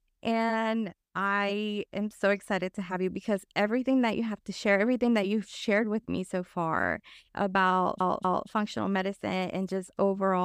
And I am so excited to have you because everything that you have to share, everything that you've shared with me so far about functional medicine and just